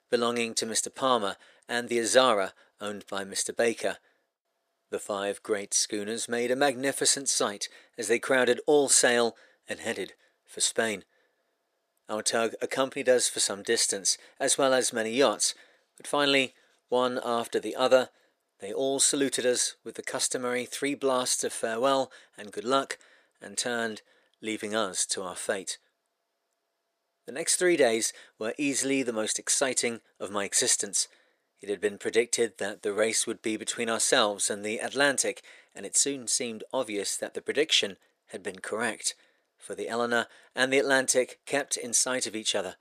belonging to Mr. Palmer, and the Azara, owned by Mr. Baker. The five great schooners made a magnificent sight as they crowded all sail and headed for Spain. Our tug accompanied us for some distance, as well as many yachts, but finally, one after the other, they all saluted us with the customary three blasts of farewell and good luck and turned, leaving us to our fate. The next three days were easily the most exciting of my existence. It had been predicted that the race would be between ourselves and the Atlantic, and it soon seemed obvious that the prediction had been correct, for the Eleanor and the Atlantic kept in sight of each other.